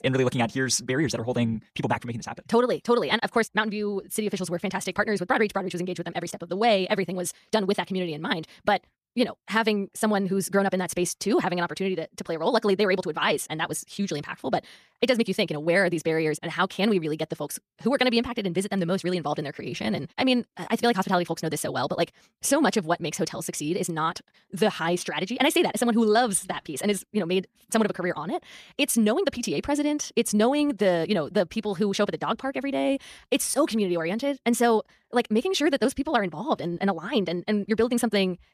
and really looking at here's barriers that are holding people back from making this happen. Totally, totally. And of course, Mountain View city officials were fantastic partners with Broadreach. Broadreach was engaged with them every step of the way, everything was done with that community in mind but you know having someone who's grown up in that space too having an opportunity to to play a role luckily they were able to advise and that was hugely impactful but it does make you think you know where are these barriers and how can we really get the folks who are going to be impacted and visit them the most really involved in their creation and i mean i feel like hospitality folks know this so well but like so much of what makes hotels succeed is not the high strategy and i say that as someone who loves that piece and is you know made somewhat of a career on it it's knowing the pta president it's knowing the you know the people who show up at the dog park every day it's so community oriented and so like making sure that those people are involved and and aligned and and you're building something